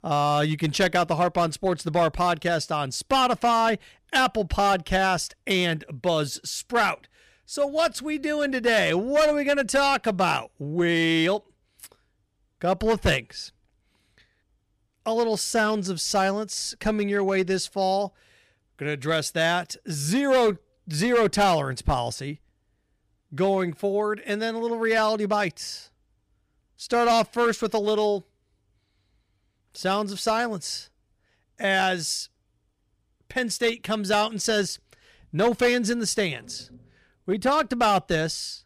Uh, you can check out the Harp On Sports The Bar podcast on Spotify, Apple Podcast, and Buzz BuzzSprout. So what's we doing today? What are we going to talk about? Well, a couple of things. A little sounds of silence coming your way this fall going to address that zero zero tolerance policy going forward and then a little reality bites start off first with a little sounds of silence as penn state comes out and says no fans in the stands we talked about this